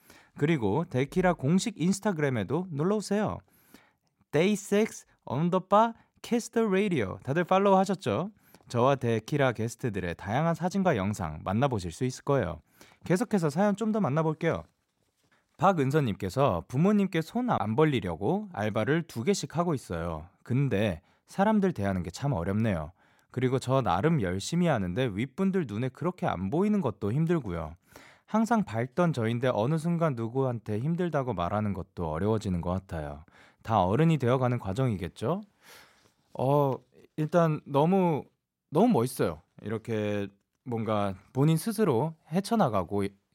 그리고 데키라 공식 인스타그램에도 놀러오세요 Day6, On The b a Kiss The Radio 다들 팔로우 하셨죠? 저와 데키라 게스트들의 다양한 사진과 영상 만나보실 수 있을 거예요 계속해서 사연 좀더 만나볼게요 박은서님께서 부모님께 손안 벌리려고 알바를 두 개씩 하고 있어요 근데 사람들 대하는 게참 어렵네요 그리고 저 나름 열심히 하는데 윗분들 눈에 그렇게 안 보이는 것도 힘들고요 항상 밝던 저인데 어느 순간 누구한테 힘들다고 말하는 것도 어려워지는 것 같아요. 다 어른이 되어가는 과정이겠죠. 어 일단 너무 너무 멋있어요. 이렇게 뭔가 본인 스스로 헤쳐나가고 이,